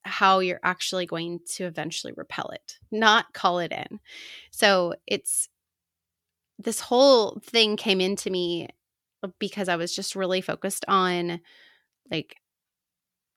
how you're actually going to eventually repel it, not call it in. So it's this whole thing came into me because I was just really focused on like